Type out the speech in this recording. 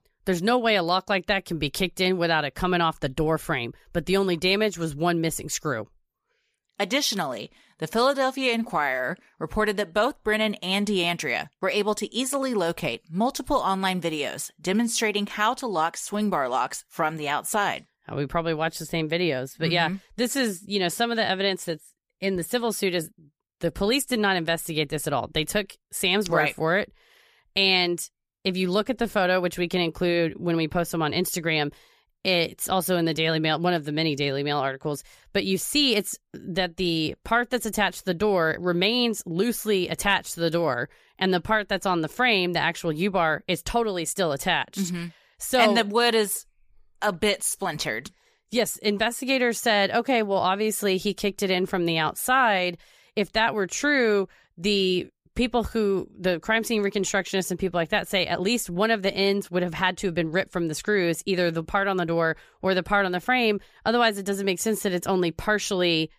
"There's no way a lock like that can be kicked in without it coming off the door frame, but the only damage was one missing screw." Additionally, the Philadelphia Inquirer reported that both Brennan and Deandrea were able to easily locate multiple online videos demonstrating how to lock swing bar locks from the outside. We probably watched the same videos, but mm-hmm. yeah, this is you know some of the evidence that's in the civil suit is the police did not investigate this at all they took sam's word right. for it and if you look at the photo which we can include when we post them on instagram it's also in the daily mail one of the many daily mail articles but you see it's that the part that's attached to the door remains loosely attached to the door and the part that's on the frame the actual u-bar is totally still attached mm-hmm. so and the wood is a bit splintered yes investigators said okay well obviously he kicked it in from the outside if that were true, the people who, the crime scene reconstructionists and people like that say at least one of the ends would have had to have been ripped from the screws, either the part on the door or the part on the frame. Otherwise, it doesn't make sense that it's only partially,